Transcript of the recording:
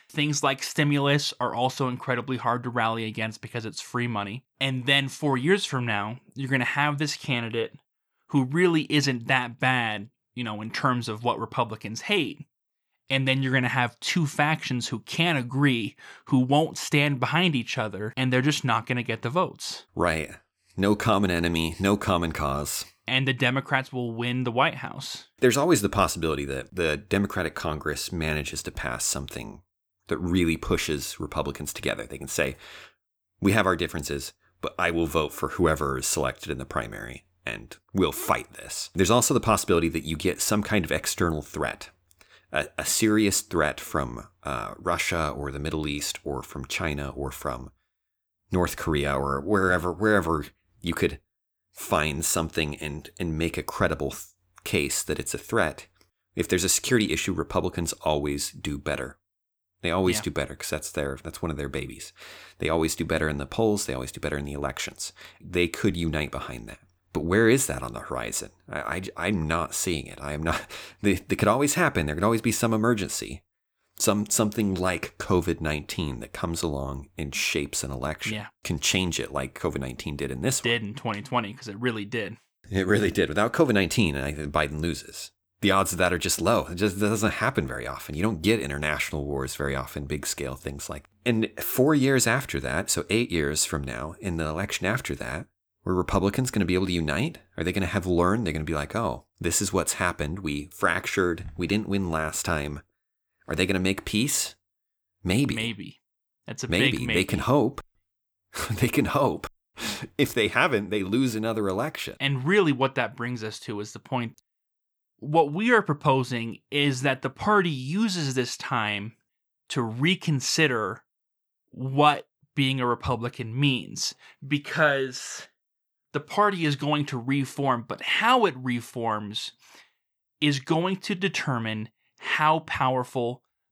Things like stimulus are also incredibly hard to rally against because it's free money. And then four years from now, you're going to have this candidate who really isn't that bad, you know, in terms of what Republicans hate. And then you're going to have two factions who can't agree, who won't stand behind each other, and they're just not going to get the votes. Right. No common enemy, no common cause. And the Democrats will win the White House. There's always the possibility that the Democratic Congress manages to pass something that really pushes Republicans together. They can say, "We have our differences, but I will vote for whoever is selected in the primary, and we'll fight this." There's also the possibility that you get some kind of external threat, a, a serious threat from uh, Russia or the Middle East or from China or from North Korea or wherever, wherever you could find something and and make a credible th- case that it's a threat if there's a security issue republicans always do better they always yeah. do better because that's their that's one of their babies they always do better in the polls they always do better in the elections they could unite behind that but where is that on the horizon i, I i'm not seeing it i am not they, they could always happen there could always be some emergency some, something like COVID nineteen that comes along and shapes an election yeah. can change it, like COVID nineteen did in this it did one. Did in twenty twenty because it really did. It really did. Without COVID nineteen, I, Biden loses. The odds of that are just low. It just doesn't happen very often. You don't get international wars very often, big scale things like. And four years after that, so eight years from now, in the election after that, were Republicans going to be able to unite? Are they going to have learned? They're going to be like, oh, this is what's happened. We fractured. We didn't win last time. Are they going to make peace? Maybe. Maybe. That's a maybe. big maybe. They can hope. they can hope. if they haven't, they lose another election. And really what that brings us to is the point what we are proposing is that the party uses this time to reconsider what being a Republican means because the party is going to reform, but how it reforms is going to determine how powerful